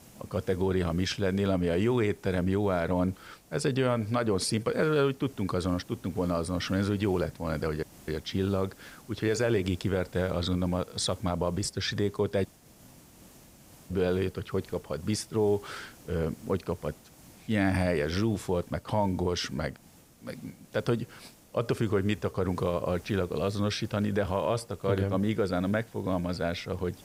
kategória mis lennél, ami a jó étterem, jó áron, ez egy olyan nagyon hogy tudtunk azonos, tudtunk volna azonosulni, ez úgy jó lett volna, de hogy a csillag. Úgyhogy ez eléggé kiverte, azonnal a szakmába a biztosidékot. Egyből előjött, hogy hogy kaphat bistró, hogy kaphat ilyen helyes zsúfolt, meg hangos, meg, meg, tehát, hogy attól függ, hogy mit akarunk a, a csillaggal azonosítani, de ha azt akarjuk, okay. ami igazán a megfogalmazása, hogy,